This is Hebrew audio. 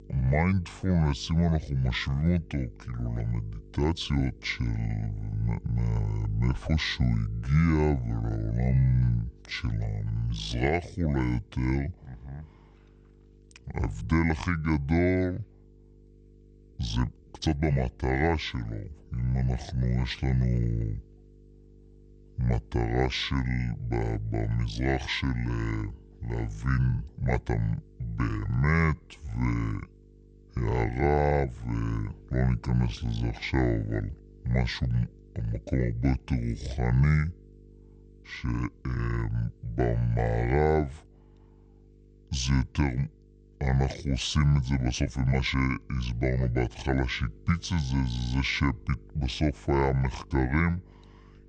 מיינדפולנס, אם אנחנו משווים אותו כאילו למדיטציות של מאיפה שהוא הגיע ולעולם של המזרח אולי יותר, mm-hmm. ההבדל הכי גדול זה קצת במטרה שלו. אם אנחנו, יש לנו מטרה של, במזרח של להבין מה אתה באמת, והערה, ולא ניכנס לזה עכשיו, אבל משהו, מקום הרבה יותר רוחני, שבמערב זה יותר... אנחנו עושים את זה בסוף, ומה שהסברנו בהתחלה, שהקפיץ את זה, זה זה שבסוף היה מחקרים